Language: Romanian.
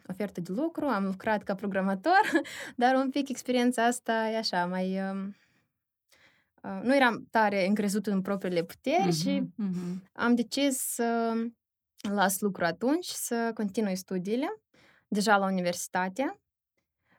ofertă de lucru, am lucrat ca programator, dar un pic experiența asta e așa, mai. Uh, nu eram tare încrezut în propriile puteri uh-huh, și uh-huh. am decis să las lucru atunci, să continui studiile, deja la universitate.